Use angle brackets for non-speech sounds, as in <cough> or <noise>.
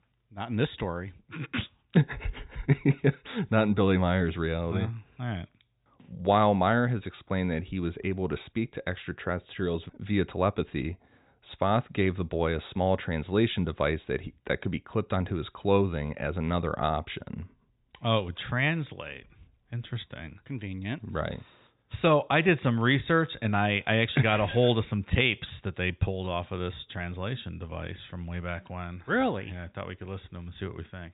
Not in this story. <laughs> Not in Billy Meyer's reality. All right. While Meyer has explained that he was able to speak to extraterrestrials via telepathy, Spath gave the boy a small translation device that, he, that could be clipped onto his clothing as another option. Oh, translate. Interesting. Convenient. Right. So I did some research and I, I actually got a hold of some <laughs> tapes that they pulled off of this translation device from way back when. Really? Yeah, I thought we could listen to them and see what we think.